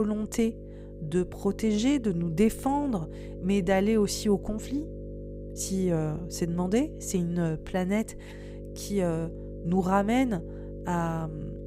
de protéger, de nous défendre, mais d'aller aussi au conflit si euh, c'est demandé. C'est une planète qui euh, nous ramène à.